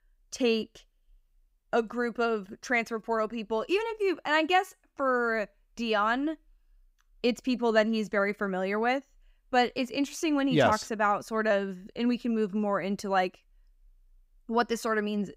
take a group of transfer portal people even if you and i guess for dion it's people that he's very familiar with but it's interesting when he yes. talks about sort of and we can move more into like what this sort of means